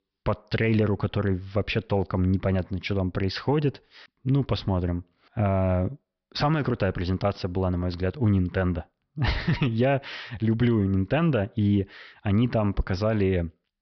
по трейлеру, который вообще толком непонятно, что там происходит. Ну, посмотрим самая крутая презентация была, на мой взгляд, у Nintendo. я люблю Nintendo, и они там показали,